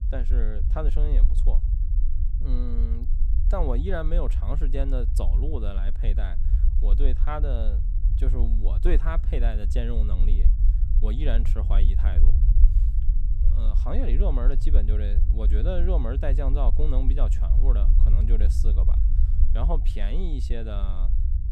但是它的声音也不错，嗯，但我依然没有长时间的走路的来佩戴，我对它的就是我对它佩戴的兼容能力，我依然持怀疑态度，嗯、呃，行业里热门的基本就这，我觉得热门带降噪功能比较全乎的可能就这四个吧，然后便宜一些的。